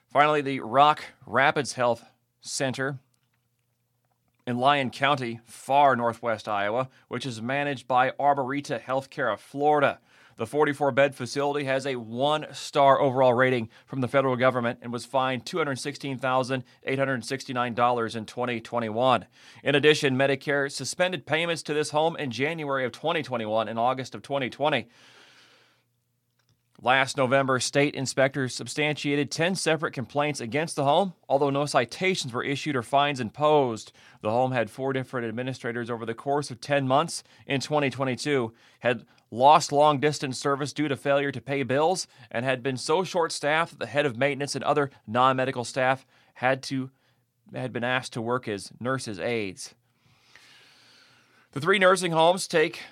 Finally, the Rock Rapids Health Center in Lyon County, far northwest Iowa, which is managed by Arborita Healthcare of Florida. The 44-bed facility has a 1-star overall rating from the federal government and was fined $216,869 in 2021. In addition, Medicare suspended payments to this home in January of 2021 and August of 2020. Last November, state inspectors substantiated 10 separate complaints against the home. Although no citations were issued or fines imposed, the home had four different administrators over the course of 10 months in 2022, had lost long-distance service due to failure to pay bills, and had been so short staffed that the head of maintenance and other non-medical staff had to had been asked to work as nurses aides. The three nursing homes take